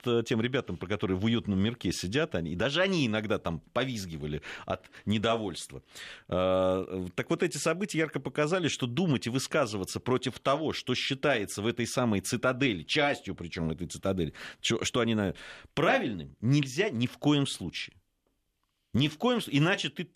тем ребятам, про которые в уютном мирке сидят они, и даже они иногда там повизгивали от недовольства. Так вот эти события ярко показали, что думать и высказываться против того, что считается в этой самой цитадели частью, причем этой цитадели, что они знают правильным нельзя ни в коем случае, ни в коем случае, иначе ты